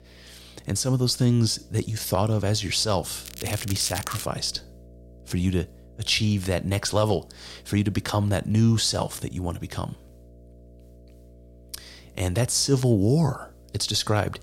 and some of those things that you thought of as yourself, they have to be sacrificed for you to achieve that next level, for you to become that new self that you want to become. And that's civil war. It's described